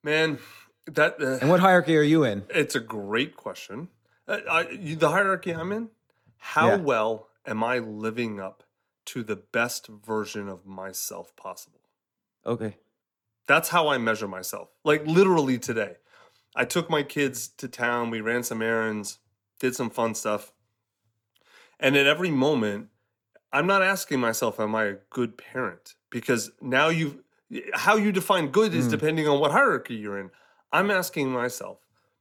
Man, that. Uh, and what hierarchy are you in? It's a great question. Uh, I, you, the hierarchy I'm in, how yeah. well am I living up to the best version of myself possible? Okay. That's how I measure myself. Like literally today, I took my kids to town, we ran some errands, did some fun stuff. And at every moment, I'm not asking myself, am I a good parent because now you've how you define good is mm. depending on what hierarchy you're in. I'm asking myself,